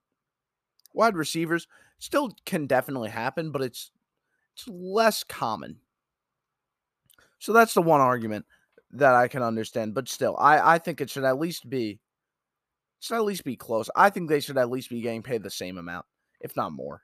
wide receivers still can definitely happen but it's it's less common so that's the one argument that i can understand but still i i think it should at least be it should at least be close i think they should at least be getting paid the same amount if not more